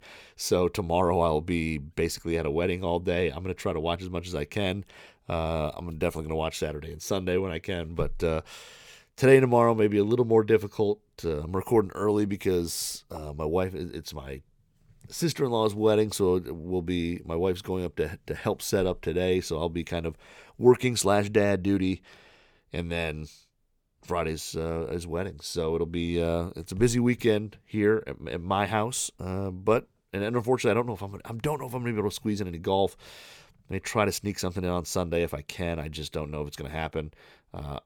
so tomorrow i'll be basically at a wedding all day i'm going to try to watch as much as i can uh, i'm definitely going to watch saturday and sunday when i can but uh, today and tomorrow may be a little more difficult uh, i'm recording early because uh, my wife it's my Sister in law's wedding, so it will be. My wife's going up to to help set up today, so I'll be kind of working slash dad duty, and then Fridays uh, is wedding. so it'll be uh, it's a busy weekend here at, at my house. Uh, but and unfortunately, I don't know if I'm. Gonna, I don't know if I'm going to be able to squeeze in any golf. May try to sneak something in on Sunday if I can. I just don't know if it's going to happen.